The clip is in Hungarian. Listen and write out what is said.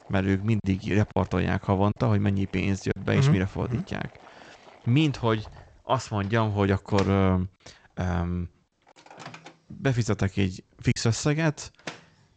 mert ők mindig reportolják havonta, hogy mennyi pénz jött be, uh-huh. és mire fordítják. Uh-huh. Mint hogy azt mondjam, hogy akkor uh, um, befizetek egy fix összeget,